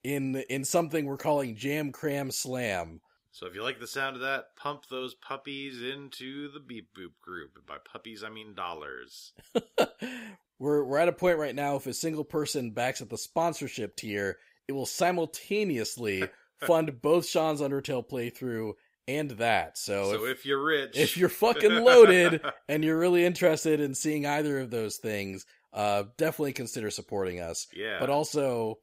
in in something we're calling jam cram slam so, if you like the sound of that, pump those puppies into the Beep Boop group. And by puppies, I mean dollars. we're, we're at a point right now if a single person backs up the sponsorship tier, it will simultaneously fund both Sean's Undertale playthrough and that. So, so if, if you're rich. If you're fucking loaded and you're really interested in seeing either of those things, uh, definitely consider supporting us. Yeah. But also,